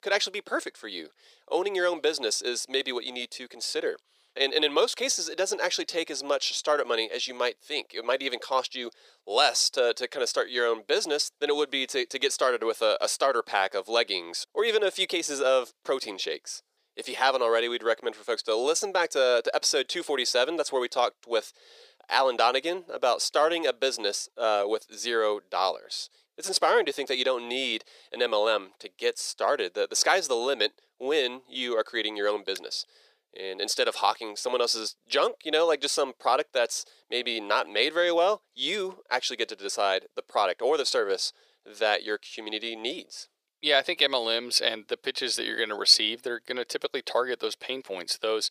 could actually be perfect for you. Owning your own business is maybe what you need to consider. And, and in most cases, it doesn't actually take as much startup money as you might think. It might even cost you less to, to kind of start your own business than it would be to, to get started with a, a starter pack of leggings or even a few cases of protein shakes. If you haven't already, we'd recommend for folks to listen back to, to episode 247. That's where we talked with Alan Donegan about starting a business uh, with zero dollars. It's inspiring to think that you don't need an MLM to get started. the The sky's the limit when you are creating your own business, and instead of hawking someone else's junk, you know, like just some product that's maybe not made very well, you actually get to decide the product or the service that your community needs. Yeah, I think MLMs and the pitches that you're going to receive, they're going to typically target those pain points, those